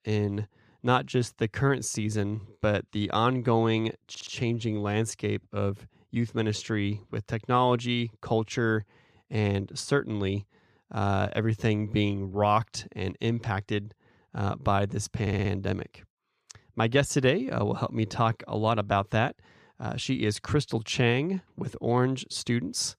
uh, in. Not just the current season, but the ongoing changing landscape of youth ministry with technology, culture, and certainly uh, everything being rocked and impacted uh, by this pandemic. My guest today uh, will help me talk a lot about that. Uh, she is Crystal Chang with Orange Students.